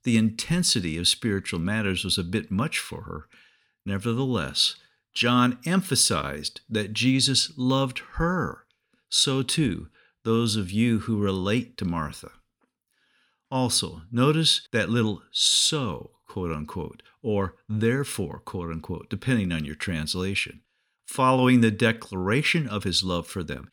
the intensity of spiritual matters was a bit much for her. Nevertheless, John emphasized that Jesus loved her. So too, those of you who relate to Martha. Also, notice that little so. Quote unquote, or therefore, quote unquote, depending on your translation, following the declaration of his love for them.